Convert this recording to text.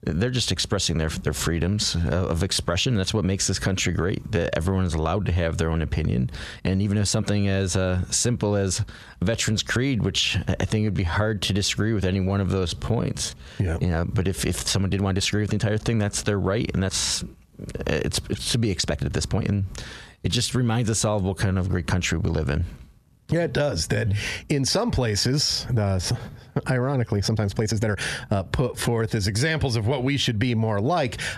They're just expressing their their freedoms of expression, and that's what makes this country great that everyone is allowed to have their own opinion and even if something as uh, simple as veterans creed, which I think it'd be hard to disagree with any one of those points. Yeah. You know, but if if someone did want to disagree with the entire thing, that's their right and that's it's, it's to be expected at this point and it just reminds us all of what kind of great country we live in. Yeah, it does. That in some places, does. Uh, Ironically, sometimes places that are uh, put forth as examples of what we should be more like,